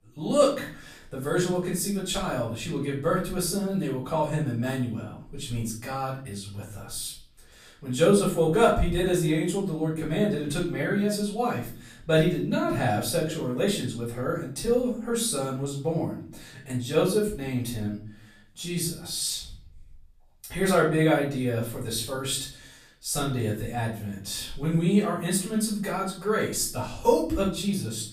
Look! The virgin will conceive a child, she will give birth to a son, and they will call him Emmanuel, which means God is with us. When Joseph woke up, he did as the angel of the Lord commanded and took Mary as his wife, but he did not have sexual relations with her until her son was born, and Joseph named him Jesus. Here's our big idea for this first Sunday at the Advent. When we are instruments of God's grace, the hope of Jesus